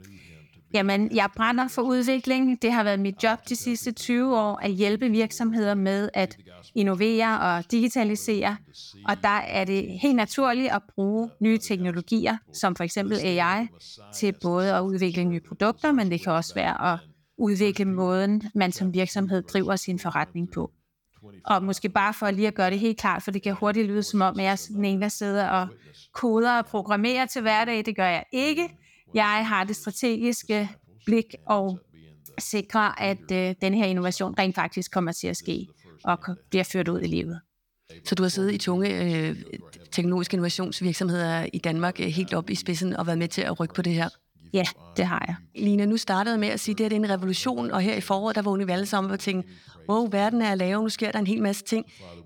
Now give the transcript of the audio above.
Jamen, jeg brænder for udvikling. Det har været mit job de sidste 20 år at hjælpe virksomheder med at innovere og digitalisere. Og der er det helt naturligt at bruge nye teknologier, som for eksempel AI, til både at udvikle nye produkter, men det kan også være at udvikle måden, man som virksomhed driver sin forretning på. Og måske bare for lige at gøre det helt klart, for det kan hurtigt lyde som om, at jeg er den en, der sidder og koder og programmerer til hverdag, det gør jeg ikke. Jeg har det strategiske blik og sikrer, at den her innovation rent faktisk kommer til at ske og bliver ført ud i livet. Så du har siddet i tunge øh, teknologiske innovationsvirksomheder i Danmark øh, helt op i spidsen og været med til at rykke på det her. Ja, det har jeg. Ligner, nu startede med at sige, at det er en revolution, og her i foråret, der vågnede vi alle sammen og tænkte, wow, verden er at lave, nu sker der en hel masse ting.